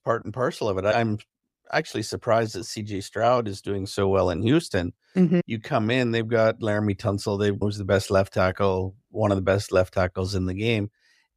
part and parcel of it i'm actually surprised that c J Stroud is doing so well in Houston. Mm-hmm. You come in they've got Laramie Tunsell they was the best left tackle, one of the best left tackles in the game